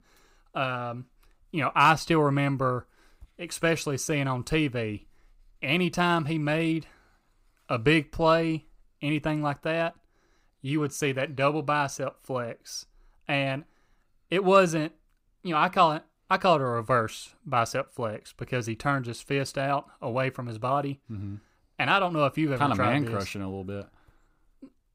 um, you know i still remember especially seeing on tv anytime he made a big play anything like that you would see that double bicep flex and it wasn't you know i call it i call it a reverse bicep flex because he turns his fist out away from his body mm-hmm. and i don't know if you've ever Kinda tried crushing a little bit